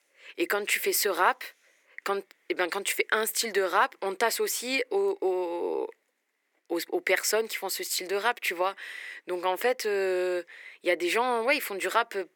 et quand tu fais ce rap quand, eh ben, quand tu fais un style de rap, on t'associe aux, aux, aux, aux personnes qui font ce style de rap, tu vois. Donc, en fait, il euh, y a des gens, ouais, ils font du rap